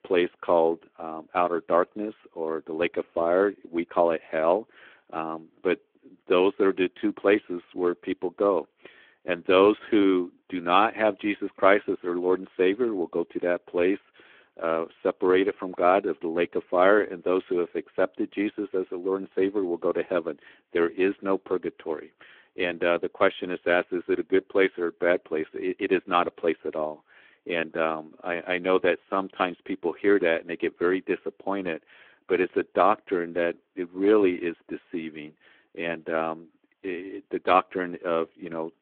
place called um, outer darkness or the lake of fire. We call it hell. Um, But those are the two places where people go. And those who do not have Jesus Christ as their Lord and Savior will go to that place uh, separated from God of the lake of fire. And those who have accepted Jesus as the Lord and Savior will go to heaven. There is no purgatory and uh, the question is asked is it a good place or a bad place it, it is not a place at all and um, I, I know that sometimes people hear that and they get very disappointed but it's a doctrine that it really is deceiving and um, it, the doctrine of you know